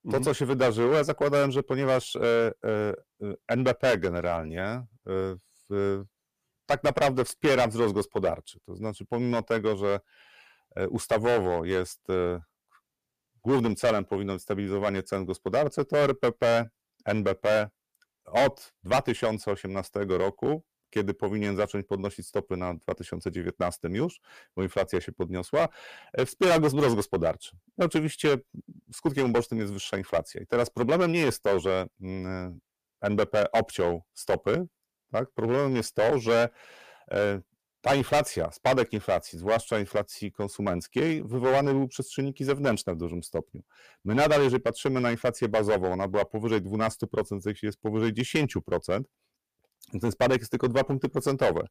To, co się mm-hmm. wydarzyło, ja zakładałem, że ponieważ NBP generalnie tak naprawdę wspiera wzrost gospodarczy. To znaczy, pomimo tego, że ustawowo jest. Głównym celem powinno być stabilizowanie cen w gospodarce. To RPP, NBP od 2018 roku, kiedy powinien zacząć podnosić stopy na 2019 już, bo inflacja się podniosła, wspiera go gospodarczy. Oczywiście skutkiem ubocznym jest wyższa inflacja. I teraz problemem nie jest to, że NBP obciął stopy. Tak? Problemem jest to, że. Ta inflacja, spadek inflacji, zwłaszcza inflacji konsumenckiej, wywołany był przez czynniki zewnętrzne w dużym stopniu. My, nadal, jeżeli patrzymy na inflację bazową, ona była powyżej 12%, jeśli jest powyżej 10%, ten spadek jest tylko 2 punkty procentowe.